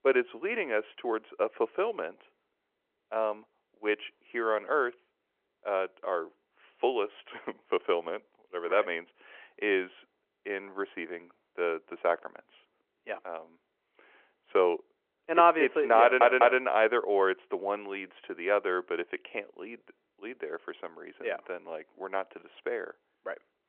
But it's leading us towards a fulfillment, um, which here on earth, uh, our fullest fulfillment, whatever that right. means, is in receiving the the sacraments yeah um, so and it's, obviously, it's not yeah. an either or it's the one leads to the other but if it can't lead lead there for some reason yeah. then like we're not to despair right